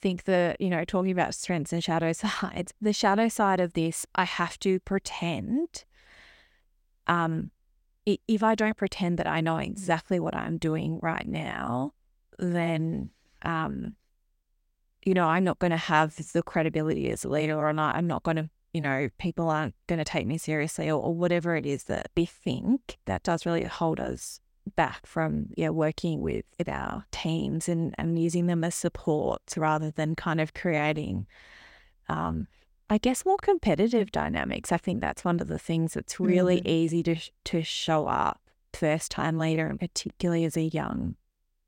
think that you know, talking about strengths and shadow sides, the shadow side of this, I have to pretend. Um, if I don't pretend that I know exactly what I'm doing right now, then um. You know, I'm not going to have the credibility as a leader, or not. I'm not going to, you know, people aren't going to take me seriously, or, or whatever it is that we think that does really hold us back from, yeah, working with, with our teams and, and using them as supports rather than kind of creating, um, I guess more competitive dynamics. I think that's one of the things that's really yeah. easy to to show up first time leader, and particularly as a young